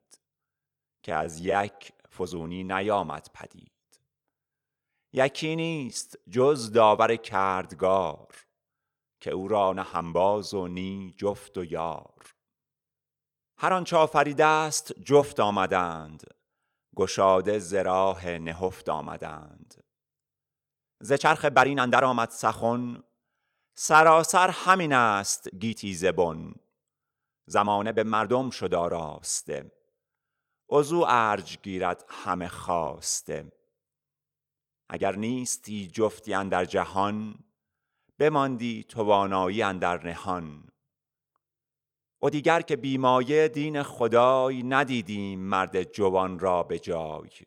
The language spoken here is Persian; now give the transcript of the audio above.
که از یک فزونی نیامد پدید یکی نیست جز داور کردگار که او را نه همباز و نی جفت و یار هر آنچه آفریده است جفت آمدند گشاده زراه نهفت آمدند ز چرخ برین اندر آمد سخن سراسر همین است گیتی زبون زمانه به مردم شد راسته. عضو ارج گیرد همه خواسته اگر نیستی جفتی اندر جهان بماندی توانایی اندر نهان و دیگر که بیمایه دین خدای ندیدیم مرد جوان را به جای